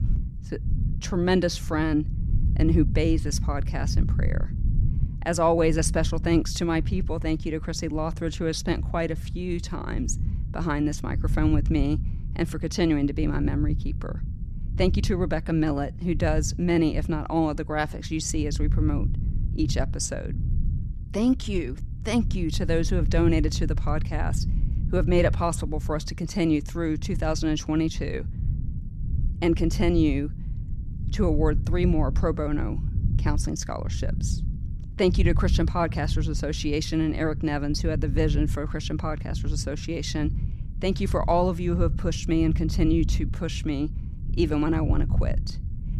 it's a tremendous friend and who bathes this podcast in prayer. As always, a special thanks to my people. Thank you to Chrissy Lothridge, who has spent quite a few times behind this microphone with me and for continuing to be my memory keeper. Thank you to Rebecca Millett, who does many, if not all, of the graphics you see as we promote each episode. Thank you. Thank you to those who have donated to the podcast, who have made it possible for us to continue through 2022 and continue to award three more pro bono counseling scholarships thank you to christian podcasters association and eric nevins who had the vision for christian podcasters association thank you for all of you who have pushed me and continue to push me even when i want to quit